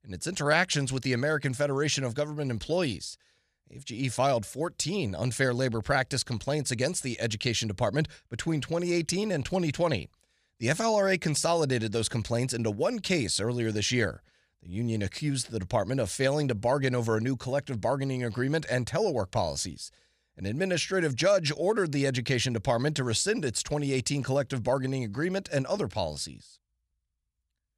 in its interactions with the American Federation of Government Employees. AFGE filed 14 unfair labor practice complaints against the Education Department between 2018 and 2020. The FLRA consolidated those complaints into one case earlier this year. The union accused the department of failing to bargain over a new collective bargaining agreement and telework policies. An administrative judge ordered the Education Department to rescind its 2018 collective bargaining agreement and other policies.